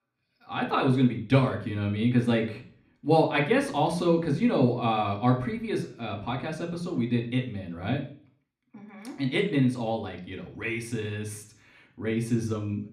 I thought it was gonna be dark, you know what I mean? Because like, well, I guess also because you know uh, our previous uh, podcast episode we did Itman, right? Mm-hmm. And Itman is all like you know racist, racism,